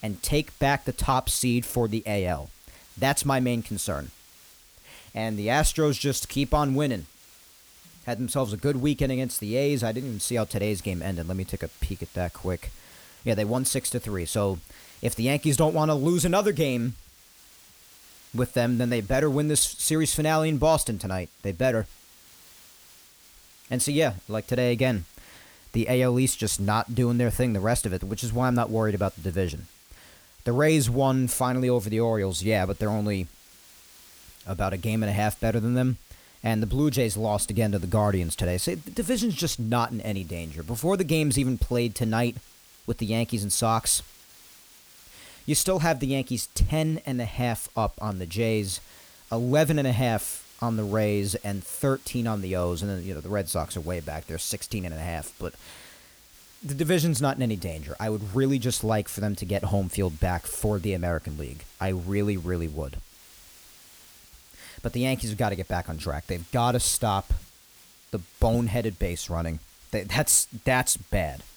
and take back the top seed for the AL. That's my main concern, and the Astros just keep on winning. Had themselves a good weekend against the A's. I didn't even see how today's game ended. Let me take a peek at that quick. Yeah, they won six to three. So, if the Yankees don't want to lose another game with them, then they better win this series finale in Boston tonight. They better. And so, yeah, like today again, the AL East just not doing their thing. The rest of it, which is why I'm not worried about the division. The Rays won finally over the Orioles, yeah, but they're only about a game and a half better than them. And the Blue Jays lost again to the Guardians today. So the division's just not in any danger. Before the game's even played tonight with the Yankees and Sox, you still have the Yankees 10 and a half up on the Jays, 11 and a half on the Rays, and 13 on the O's. And then, you know, the Red Sox are way back. They're 16 and a half, but. The division's not in any danger. I would really just like for them to get home field back for the American League. I really, really would. But the Yankees have got to get back on track. They've got to stop the boneheaded base running. That's that's bad.